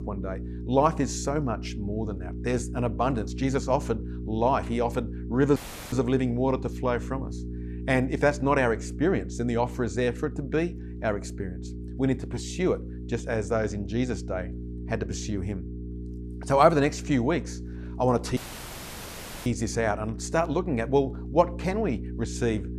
one day. Life is so much more than that. There's an abundance. Jesus offered life, he offered rivers of living water to flow from us. And if that's not our experience, then the offer is there for it to be our experience. We need to pursue it just as those in Jesus' day had to pursue him. So, over the next few weeks, I want to tease this out and start looking at well, what can we receive